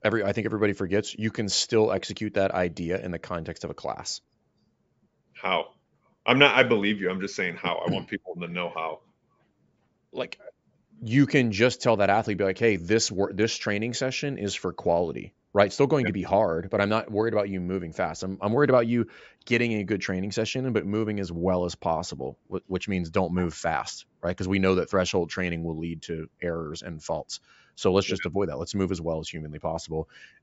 Every, i think everybody forgets you can still execute that idea in the context of a class how i'm not i believe you i'm just saying how i want people to know how like you can just tell that athlete be like hey this work this training session is for quality right still going okay. to be hard but i'm not worried about you moving fast I'm, I'm worried about you getting a good training session but moving as well as possible which means don't move fast right because we know that threshold training will lead to errors and faults so let's just avoid that let's move as well as humanly possible